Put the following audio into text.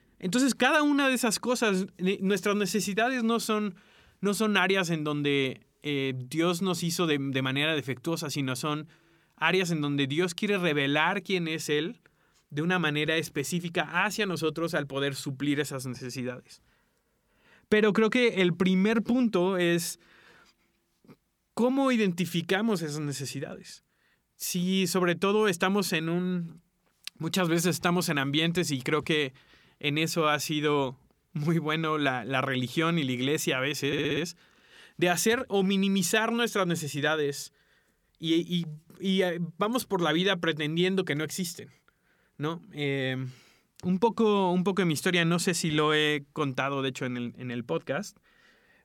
Entonces cada una de esas cosas, nuestras necesidades no son, no son áreas en donde eh, Dios nos hizo de, de manera defectuosa, sino son áreas en donde Dios quiere revelar quién es Él de una manera específica hacia nosotros al poder suplir esas necesidades pero creo que el primer punto es cómo identificamos esas necesidades. si, sobre todo, estamos en un... muchas veces estamos en ambientes y creo que en eso ha sido muy bueno la, la religión y la iglesia a veces de hacer o minimizar nuestras necesidades y, y, y vamos por la vida pretendiendo que no existen. no. Eh, un poco, un poco de mi historia, no sé si lo he contado, de hecho, en el, en el podcast,